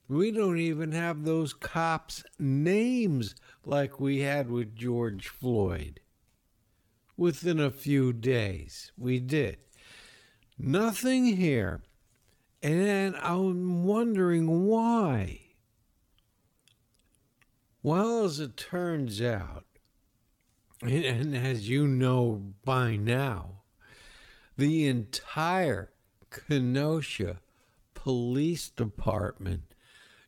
we don't even have those cops names like we had with george floyd. within a few days we did nothing here and i'm wondering why well as it turns out and as you know by now the entire kenosha police department